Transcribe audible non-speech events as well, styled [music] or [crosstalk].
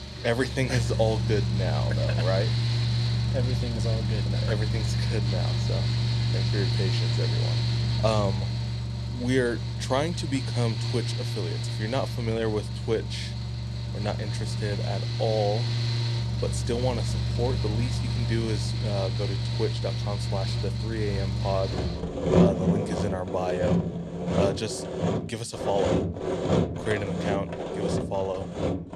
Everything is all good now though, right [laughs] everything is all good and everything's good now so thanks for your patience everyone um we're trying to become twitch affiliates if you're not familiar with twitch or not interested at all but still want to support the least you can do is uh, go to twitch.com/ the 3am pod. Uh, the link is in our bio uh, just give us a follow. Create an account, give us a follow,